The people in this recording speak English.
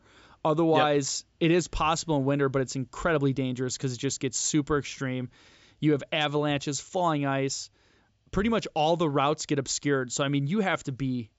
otherwise yep. it is possible in winter but it's incredibly dangerous because it just gets super extreme you have avalanches falling ice pretty much all the routes get obscured so i mean you have to be